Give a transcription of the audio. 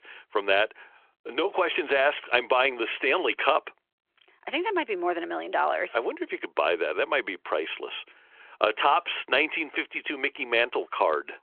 from that. No questions asked. I'm buying the Stanley Cup. I think that might be more than a million dollars. I wonder if you could buy that. That might be priceless. A Topps 1952 Mickey Mantle card.